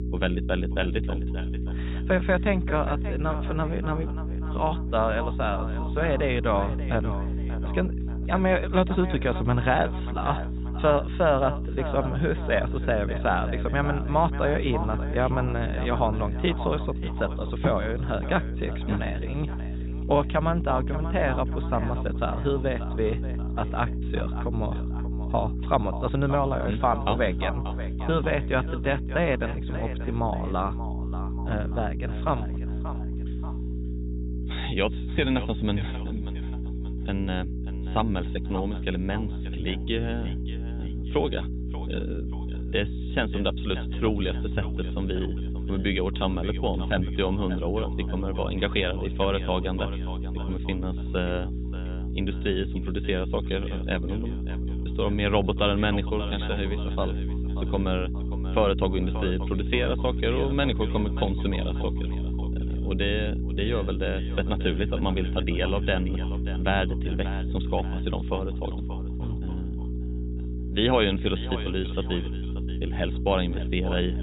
på väldigt, väldigt, väldigt lång tid. För jag, för jag tänker att när, för när vi, när vi pratar eller så här, så, så är det ju då en, jag ska, ja, men jag, låt oss uttrycka det som en rädsla. För, för att liksom, hur ser jag, så ser så säger vi så här, liksom, ja, men matar jag in att ja, men jag har en lång tidshorisont etc. så får jag ju en hög aktieexponering. Mm. Och kan man inte argumentera på samma sätt så här, hur vet vi att aktier kommer ha framåt? Alltså nu målar jag ju mm. fan på ja. väggen. Hur vet jag att detta är den liksom, optimala eh, vägen framåt? Jag ser det nästan som en, en samhällsekonomisk eller mänsklig fråga. Det känns som det absolut troligaste sättet som vi kommer bygga vårt samhälle på om 50 och om 100 år, att vi kommer vara engagerade i företagande. Det kommer finnas industrier som producerar saker, även om de består av mer robotar än människor kanske i vissa fall, så kommer företag och industrier producera saker och människor kommer konsumera saker. Och det, det gör väl det rätt naturligt att man vill ta del av den värdetillväxt som skapas i de företagen. Mm. Vi har ju en filosofi på Lysa att vi vill helst bara investera i,